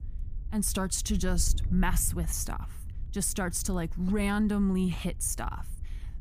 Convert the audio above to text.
and starts to just mess with stuff. Just starts to like randomly hit stuff.